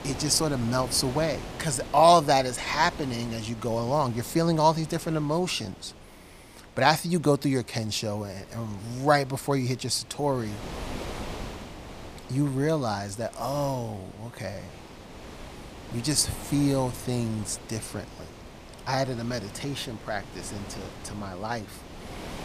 it just sort of melts away. Because all of that is happening as you go along. You're feeling all these different emotions. But after you go through your Kensho and, and right before you hit your Satori, you realize that, oh, okay, you just feel things differently. I added a meditation practice into to my life.